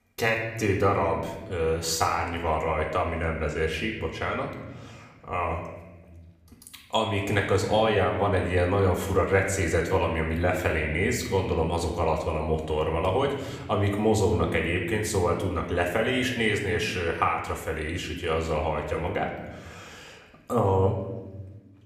kettő darab uh, szárny van rajta, ami nem vezérség, bocsánat. Uh, amiknek az alján van egy ilyen nagyon fura recézet valami, ami lefelé néz, gondolom azok alatt van a motor valahogy, amik mozognak egyébként, szóval tudnak lefelé is nézni, és hátrafelé is, úgyhogy azzal hajtja magát. Uh,